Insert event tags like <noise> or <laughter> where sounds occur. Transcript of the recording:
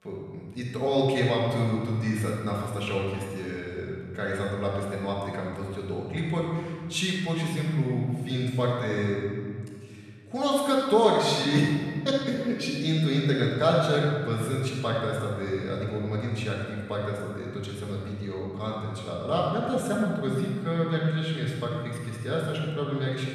it all came up to, to this, n-a fost așa o chestie care s-a întâmplat peste noapte că am văzut eu două clipuri, ci pur și simplu fiind foarte cunoscător și <laughs> și intru internet culture, văzând și partea asta de, adică urmărind și activ partea asta de tot ce înseamnă video, content și la la, mi-am dat seama într-o zi că mi-ar plăcea și mie să fac fix chestia asta și că probabil mi-ar și